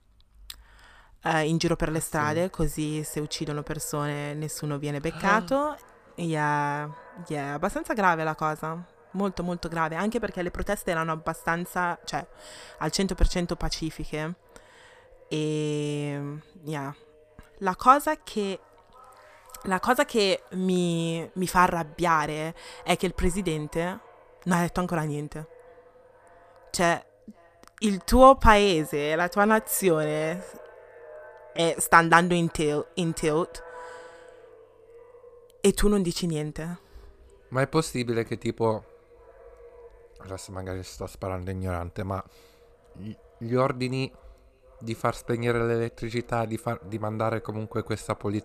uh, in giro per le strade così se uccidono persone nessuno viene beccato è yeah, yeah. abbastanza grave la cosa molto molto grave anche perché le proteste erano abbastanza cioè al 100% pacifiche e yeah. La cosa che, la cosa che mi, mi fa arrabbiare è che il presidente non ha detto ancora niente. Cioè, il tuo paese, la tua nazione è, sta andando in, teo, in tilt e tu non dici niente. Ma è possibile che tipo... Adesso magari sto sparando ignorante, ma gli, gli ordini di far spegnere l'elettricità, di, far, di mandare comunque questa